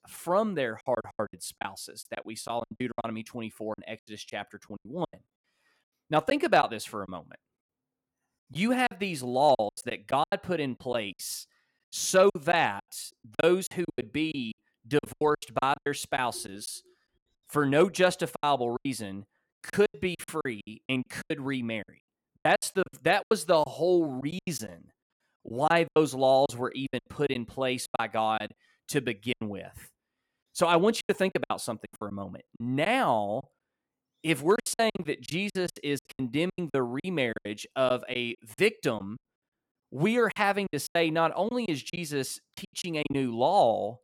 from their hard hearted spouses that we saw in Deuteronomy 24 and Exodus chapter 21. Now, think about this for a moment. You have these laws that God put in place so that those who would be divorced by their spouses. For no justifiable reason, could be free and could remarry. That's the, that was the whole reason why those laws were even put in place by God to begin with. So I want you to think about something for a moment. Now, if we're saying that Jesus is condemning the remarriage of a victim, we are having to say not only is Jesus teaching a new law.